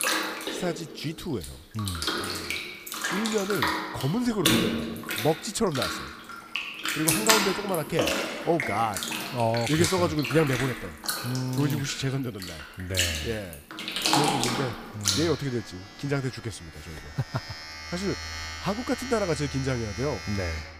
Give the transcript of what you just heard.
시사지 G2에서 음. 어, 일면을 검은색으로 도배를 하고 먹지처럼 나왔어요. 그리고 한 가운데 조그맣게 오우 oh 어, 이렇게 그렇죠. 써가지고 그냥 내보냈던 음. 조지 부시 재선 되던 날. 네. 예. 기억이 있는데 음. 내일 어떻게 될지 긴장돼 죽겠습니다 저희도. 사실. 한국 같은 나라가 제일 긴장해야 돼요. 네. 그,